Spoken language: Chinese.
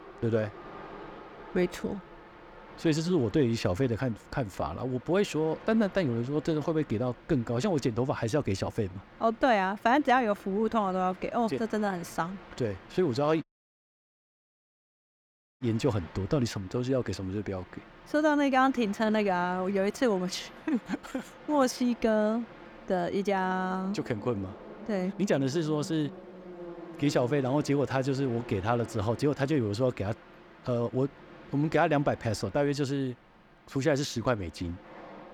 ，对不对？没错。所以这是我对于小费的看看法了。我不会说，但但但有人说，真的会不会给到更高？像我剪头发还是要给小费嘛。哦，对啊，反正只要有服务，通常都要给。哦，这真的很伤。对，所以我知道要研究很多，到底什么东西要给，什么就不要给。说到那刚刚停车那个，啊，有一次我们去 墨西哥的一家，就很困嘛？对。你讲的是说，是。给小费，然后结果他就是我给他了之后，结果他就有的时候给他，呃，我我们给他两百 peso，大约就是，出下来是十块美金